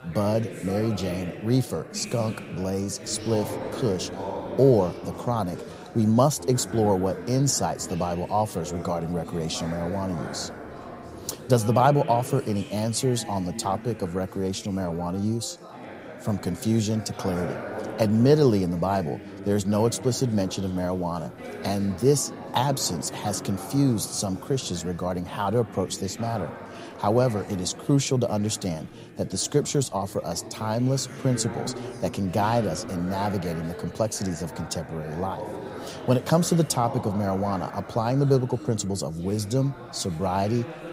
bud, Mary Jane, reefer, skunk, blaze, spliff, kush, or the chronic, we must explore what insights the Bible offers regarding recreational marijuana use. Does the Bible offer any answers on the topic of recreational marijuana use? From confusion to clarity. Admittedly, in the Bible, there is no explicit mention of marijuana, and this Absence has confused some Christians regarding how to approach this matter. However, it is crucial to understand that the scriptures offer us timeless principles that can guide us in navigating the complexities of contemporary life. When it comes to the topic of marijuana, applying the biblical principles of wisdom, sobriety,